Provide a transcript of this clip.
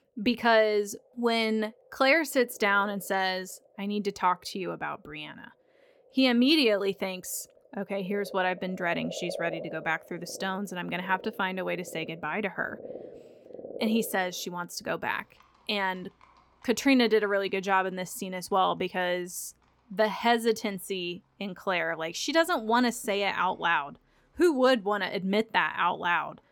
because when Claire sits down and says, I need to talk to you about Brianna, he immediately thinks, Okay, here's what I've been dreading. She's ready to go back through the stones, and I'm going to have to find a way to say goodbye to her. And he says she wants to go back. And Katrina did a really good job in this scene as well because the hesitancy in Claire, like she doesn't want to say it out loud. Who would want to admit that out loud